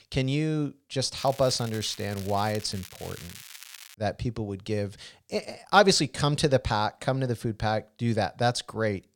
can you just help us understand why it's important? That people would give, obviously, come to the pack, come to the food pack, do that. That's great,